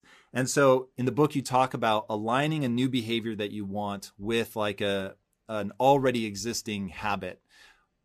and so in the book, you talk about aligning a new behavior that you want with like a an already existing habit.